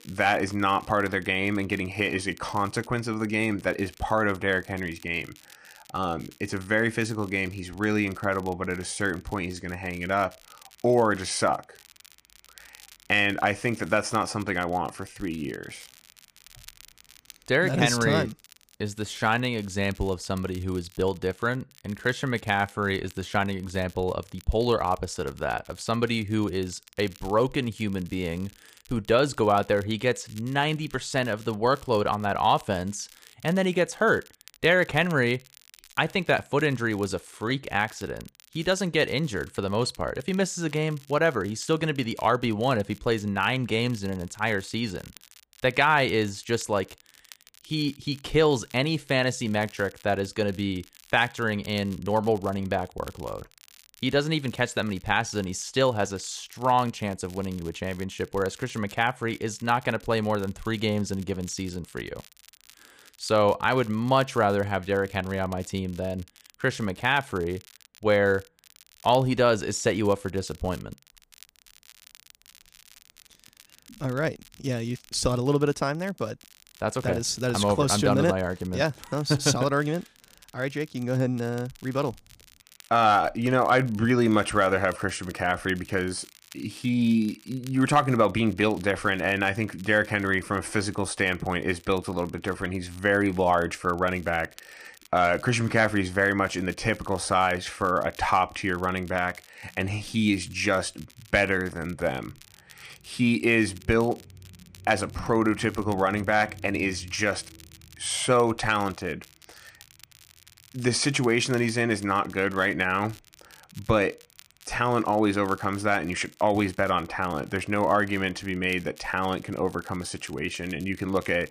that is not part of their game, and getting hit is a consequence of the game. That is part of Derrick Henry's game. Um, it's a very physical game. He's really incredible, but at a certain point, he's going to hang it up or just suck. And I think that that's not something I want for three years. Derrick Henry is the shining example of somebody who is built different and Christian McCaffrey is the shining example of the polar opposite of that of somebody who is a broken human being who does go out there he gets 90% of the workload on that offense and then he gets hurt. Derrick Henry, I think that foot injury was a freak accident. He doesn't get injured for the most part. If he misses a game, whatever, he's still going to be the RB1 if he plays 9 games in an entire season. That guy is just like he, he kills any fantasy metric that is going to be factoring in normal running back workload. He doesn't even catch that many passes, and he still has a strong chance of winning you a championship. Whereas Christian McCaffrey is not going to play more than three games in a given season for you. So I would much rather have Derrick Henry on my team than Christian McCaffrey, where all he does is set you up for disappointment. All right. Yeah, you saw a little bit of time there, but. That's okay. That is that is I'm close over. to I'm a done with my argument. Yeah, no, a solid argument. All right, Jake, you can go ahead and uh, rebuttal. Uh, you know, I'd really much rather have Christian McCaffrey because he. You were talking about being built different, and I think Derrick Henry, from a physical standpoint, is built a little bit different. He's very large for a running back. Uh, Christian McCaffrey is very much in the typical size for a top tier running back, and he is just better than them. He is built. As a prototypical running back and is just so talented. The situation that he's in is not good right now, but talent always overcomes that, and you should always bet on talent. There's no argument to be made that talent can overcome a situation, and you can look at